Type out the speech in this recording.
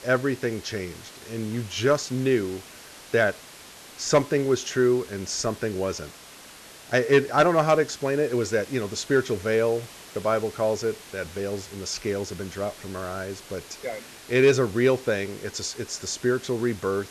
everything changed and you just knew that something was true and something wasn't. I it, I don't know how to explain it. It was that, you know, the spiritual veil, the Bible calls it, that veils and the scales have been dropped from our eyes, but God. it is a real thing. It's a it's the spiritual